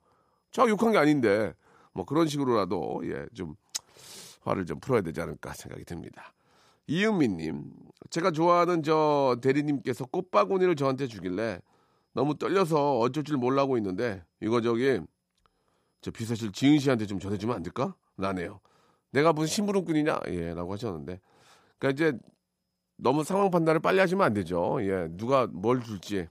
저 욕한 게 아닌데, 뭐 그런 식으로라도, 예, 좀, 화를 좀 풀어야 되지 않을까 생각이 듭니다. 이은미님 제가 좋아하는 저 대리님께서 꽃바구니를 저한테 주길래 너무 떨려서 어쩔 줄 몰라고 있는데, 이거 저기, 저 비서실 지은 씨한테 좀 전해주면 안 될까? 라네요. 내가 무슨 심부름꾼이냐? 예, 라고 하셨는데, 그 그러니까 이제 너무 상황 판단을 빨리 하시면 안 되죠. 예, 누가 뭘 줄지?